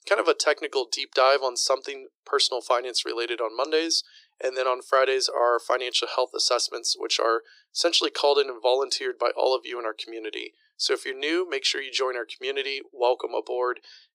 kind of a technical deep dive on something personal finance related on Mondays. And then on Fridays, our financial health assessments, which are essentially called in and volunteered by all of you in our community. So, if you're new, make sure you join our community. Welcome aboard.